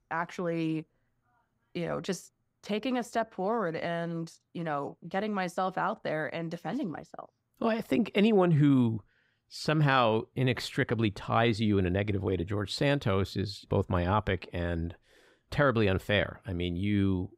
actually, you know, just taking a step forward and, you know, getting myself out there and defending myself. Well, I think anyone who somehow inextricably ties you in a negative way to George Santos is both myopic and Terribly unfair. I mean, you